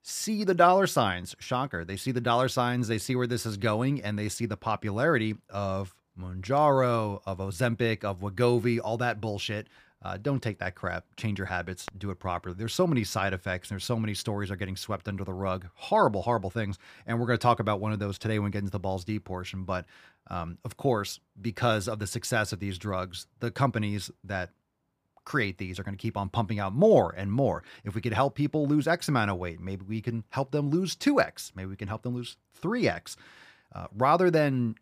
see the dollar signs, shocker. They see the dollar signs, they see where this is going, and they see the popularity of Monjaro, of Ozempic, of Wagovi, all that bullshit. Uh, don't take that crap. Change your habits. Do it properly. There's so many side effects. And there's so many stories are getting swept under the rug. Horrible, horrible things. And we're going to talk about one of those today when we get into the balls deep portion. But um, of course, because of the success of these drugs, the companies that create these are going to keep on pumping out more and more. If we could help people lose X amount of weight, maybe we can help them lose two X. Maybe we can help them lose three X. Uh, rather than